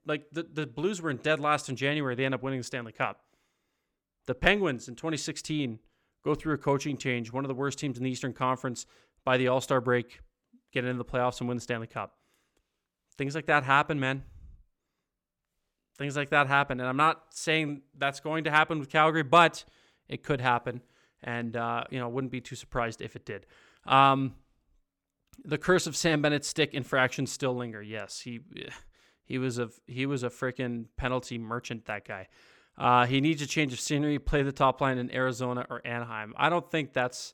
like the, the Blues were in dead last in January. They end up winning the Stanley Cup. The Penguins in 2016 go through a coaching change. One of the worst teams in the Eastern Conference by the All Star break, get into the playoffs and win the Stanley Cup. Things like that happen, man. Things like that happen. And I'm not saying that's going to happen with Calgary, but it could happen. And uh, you know, wouldn't be too surprised if it did. Um, the curse of Sam Bennett's stick infraction still linger. Yes, he he was a he was a freaking penalty merchant. That guy. Uh, he needs a change of scenery. Play the top line in Arizona or Anaheim. I don't think that's